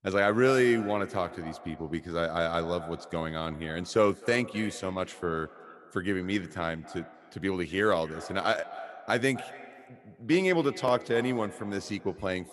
like, I really want to talk to these people because I, I, I love what's going on here. And so thank you so much for, for giving me the time to, to be able to hear all this. And I, I think being able to talk to anyone from this equal playing